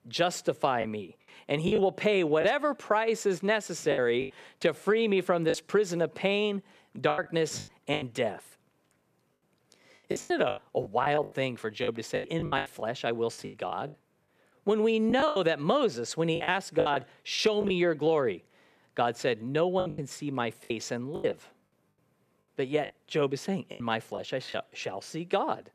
justify me, and he will pay whatever price is necessary to free me from this prison of pain, darkness, and death. Isn't it a, a wild thing for Job to say, In my flesh, I will see God? When we know that Moses, when he asked God, show me your glory, God said, No one can see my face and live. But yet, Job is saying, In my flesh I shall, shall see God.